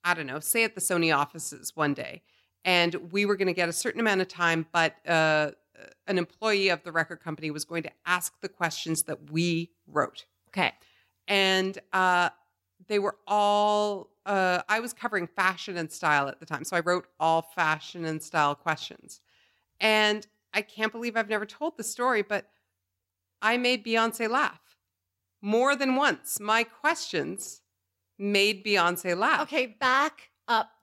i don't know say at the sony offices one day and we were going to get a certain amount of time but uh, an employee of the record company was going to ask the questions that we wrote okay and uh, they were all uh, i was covering fashion and style at the time so i wrote all fashion and style questions and I can't believe I've never told the story, but I made Beyonce laugh more than once. My questions made Beyonce laugh. Okay, back up